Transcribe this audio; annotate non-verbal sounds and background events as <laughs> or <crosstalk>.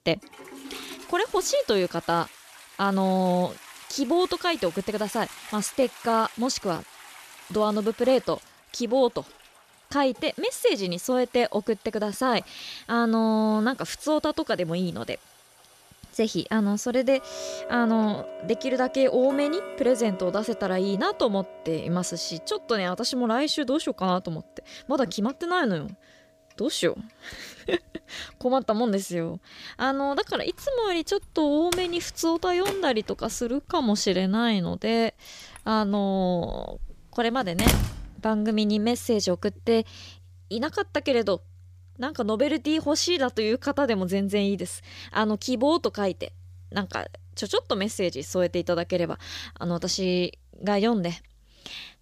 てこれ欲しいという方あのー、希望と書いて送ってください、まあ、ステッカーもしくはドアノブプレート希望と書いてメッセージに添えて送ってくださいあのー、なんか普通オタとかでもいいので是非それであのできるだけ多めにプレゼントを出せたらいいなと思っていますしちょっとね私も来週どうしようかなと思ってまだ決まってないのよ。どううしよよ <laughs> 困ったもんですよあのだからいつもよりちょっと多めに普通を頼んだりとかするかもしれないのであのー、これまでね番組にメッセージ送っていなかったけれどなんかノベルティ欲しいだという方でも全然いいです。あの希望と書いてなんかちょちょっとメッセージ添えていただければあの私が読んで。